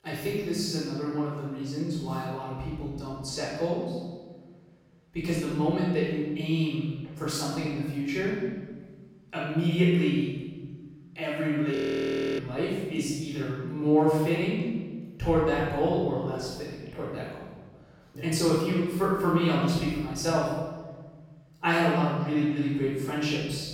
i think this is another one of the reasons why a lot of people don't set goals because the moment that you aim for something in the future immediately every relationship life is either more fitting toward that goal or less fitting toward that goal yeah. and so if you for, for me i'll just speak for myself i had a lot of really really great friendships